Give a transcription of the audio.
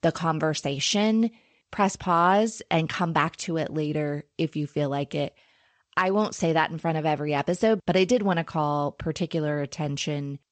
the conversation, press pause and come back to it later if you feel like it. I won't say that in front of every episode, but I did want to call particular attention